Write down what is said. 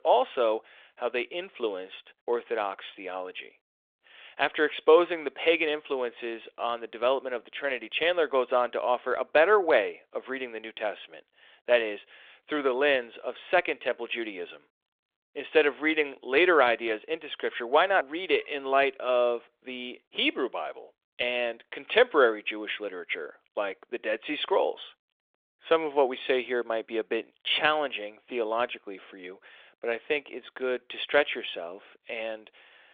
also how they influenced Orthodox theology. After exposing the pagan influences on the development of the Trinity, Chandler goes on to offer a better way of reading the New Testament, that is, through the lens of Second Temple Judaism. Instead of reading later ideas into Scripture, why not read it in light of the Hebrew Bible and contemporary Jewish literature, like the Dead Sea Scrolls? Some of what we say here might be a bit challenging theologically for you, but I think it's good to stretch yourself and